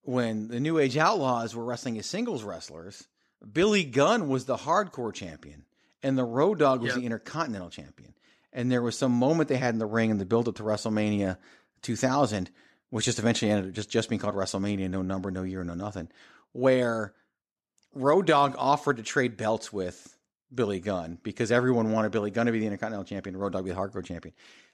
When the New Age Outlaws were wrestling as singles wrestlers, Billy Gunn was the hardcore champion and the Road Dog was yep. the Intercontinental champion. And there was some moment they had in the ring in the build up to WrestleMania 2000, which just eventually ended up just, just being called WrestleMania, no number, no year, no nothing, where Road Dog offered to trade belts with Billy Gunn because everyone wanted Billy Gunn to be the Intercontinental champion and Road Dog be the hardcore champion.